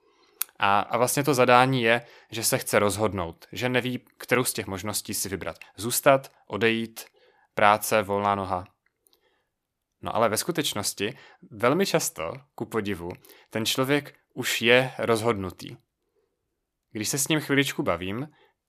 A a vlastně to zadání je, že se chce rozhodnout, že neví, kterou z těch možností si vybrat. Zůstat, odejít, práce, volná noha. No ale ve skutečnosti velmi často, ku podivu, ten člověk už je rozhodnutý když se s ním chvíličku bavím,